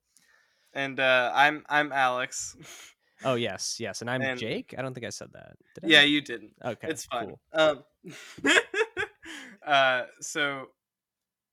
but. and uh i'm i'm alex oh yes yes and i'm and... jake i don't think i said that Did yeah I? you didn't okay It's fine cool. um uh so